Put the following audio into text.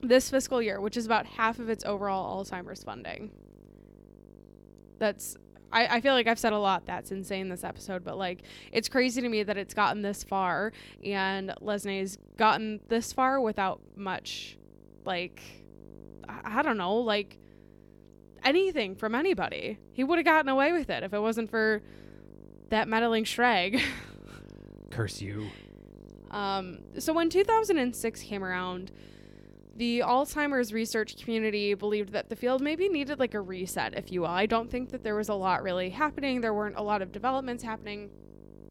This fiscal year, which is about half of its overall Alzheimer's funding. That's. I, I feel like I've said a lot, that's insane this episode, but like it's crazy to me that it's gotten this far and Lesnay's gotten this far without much like I-, I don't know, like anything from anybody. He would have gotten away with it if it wasn't for that meddling shrag. Curse you. Um so when two thousand and six came around the Alzheimer's research community believed that the field maybe needed like a reset, if you will. I don't think that there was a lot really happening. There weren't a lot of developments happening.